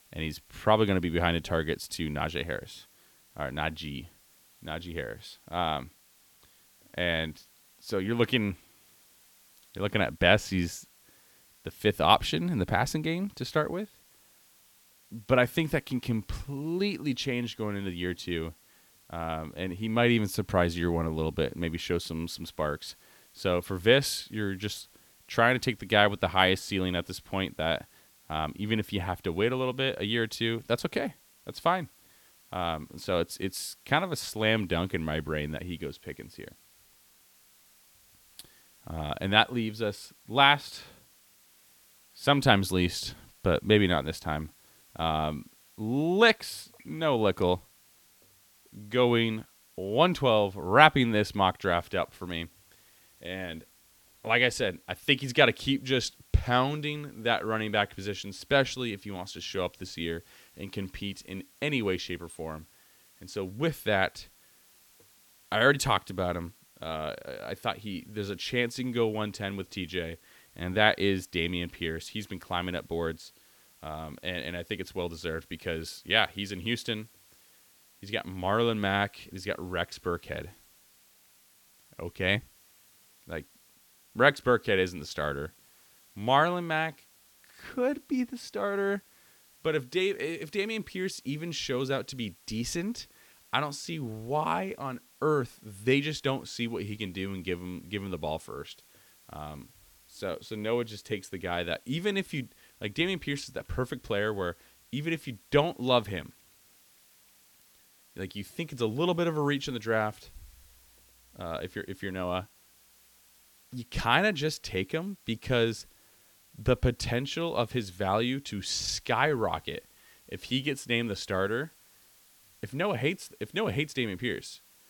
And he's probably going to be behind the targets to Najee Harris, All right, Naji, Najee Harris. Um, and so you're looking, you're looking at Bess. He's the fifth option in the passing game to start with. But I think that can completely change going into the year two, um, and he might even surprise year one a little bit, maybe show some some sparks. So for this you're just trying to take the guy with the highest ceiling at this point that. Um, even if you have to wait a little bit, a year or two, that's okay. That's fine. Um, so it's it's kind of a slam dunk in my brain that he goes pickings here. Uh, and that leaves us last, sometimes least, but maybe not this time. Um, licks, no lickle, going 112, wrapping this mock draft up for me. And like I said, I think he's got to keep just. Pounding that running back position, especially if he wants to show up this year and compete in any way, shape, or form. And so, with that, I already talked about him. Uh, I thought he there's a chance he can go 110 with TJ, and that is Damian Pierce. He's been climbing up boards, um, and, and I think it's well deserved because, yeah, he's in Houston. He's got Marlon Mack. And he's got Rex Burkhead. Okay, like Rex Burkhead isn't the starter. Marlon Mack could be the starter. But if Dave, if Damian Pierce even shows out to be decent, I don't see why on earth they just don't see what he can do and give him give him the ball first. Um so so Noah just takes the guy that even if you like Damian Pierce is that perfect player where even if you don't love him, like you think it's a little bit of a reach in the draft. Uh if you if you're Noah, you kind of just take him because the potential of his value to skyrocket if he gets named the starter. If Noah hates, if Noah hates Damian Pierce,